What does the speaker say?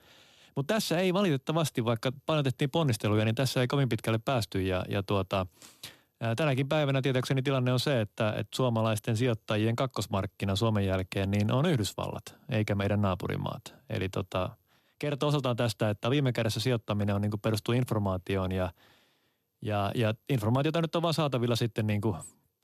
Mutta tässä ei valitettavasti, vaikka painotettiin ponnisteluja, niin tässä ei kovin pitkälle päästy. Ja, ja tuota, ää, tänäkin päivänä tietääkseni tilanne on se, että et suomalaisten sijoittajien kakkosmarkkina Suomen jälkeen niin on Yhdysvallat, eikä meidän naapurimaat. Eli tota, Kertoo osaltaan tästä, että viime kädessä sijoittaminen on niin kuin perustu informaatioon ja ja, ja informaatiota nyt on vaan saatavilla sitten niin kuin